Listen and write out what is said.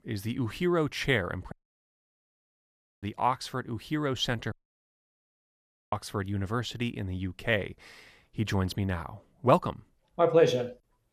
is the Uhiro Chair in Practical the Oxford Uhiro Center Oxford University in the UK. He joins me now. Welcome. My pleasure.